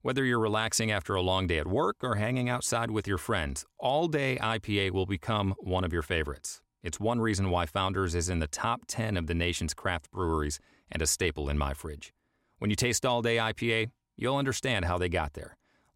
whether you're relaxing after a long day at work or hanging outside with your friends, all day IPA will become one of your favorites. It's one reason why Founders is in the top 10 of the nation's craft breweries and a staple in my fridge. When you taste all day IPA, you'll understand how they got there.